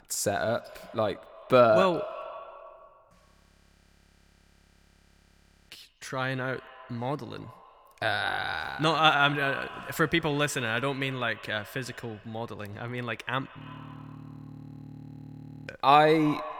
setup like but well like trying out modeling uh... no I, i'm uh, for people listening i don't mean like uh, physical modeling i mean like amp it i